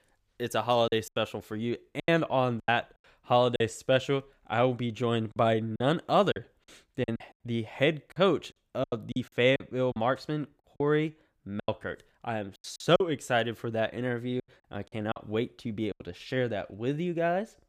it's a holiday special for you and on that holiday special i will be joined by none other than the head coach of the fayetteville marksmen corey melkert I am so excited for that interview. I cannot wait to be able to share that with you guys.